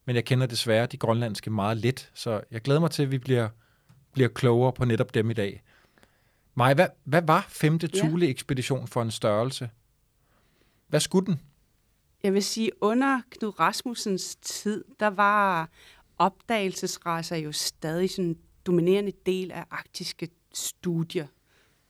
men jeg kender desværre de grønlandske meget let, så jeg glæder mig til, at vi bliver, bliver klogere på netop dem i dag. Maj, hvad, hvad var 5. Tulle-ekspedition for en størrelse? Hvad skulle den? Jeg vil sige, under Knud Rasmussens tid, der var opdagelsesrejser jo stadig sådan en dominerende del af arktiske studier,